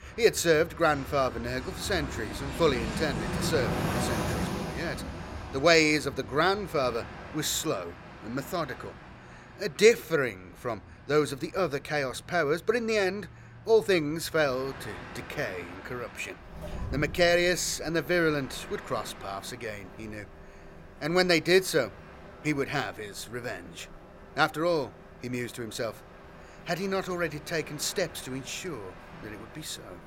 He had served Grandfather Nurgle for centuries, and fully intended to serve him for centuries more yet. The ways of the grandfather were slow and methodical. Differing from those of the other Chaos Powers, but in the end all things fell to decay and corruption. The Macarious and the Virulent would cross paths again, he knew, and when they did so, he would have his revenge. After all, he mused to himself, had he not already taken steps to ensure that it would be so?